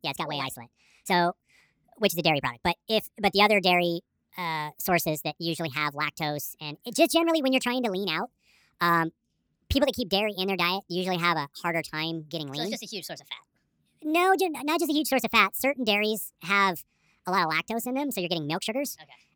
yeah it's got whey, whey isolate so which is a dairy product but if but the other dairy uh sources that usually have lactose and it just generally when you're trying to lean out um People that keep dairy in their diet usually have a harder time getting lean. So it's just a huge source of fat. No, ju- not just a huge source of fat. Certain dairies have a lot of lactose in them, so you're getting milk sugars. Okay.